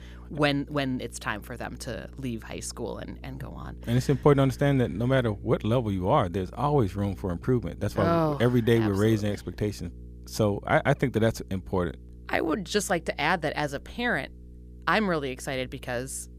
when, when it's time for them to leave high school and, and go on and it's important to understand that no matter what level you are there's always room for improvement that's why oh, every day we're absolutely. raising expectations so I, I think that that's important i would just like to add that as a parent i'm really excited because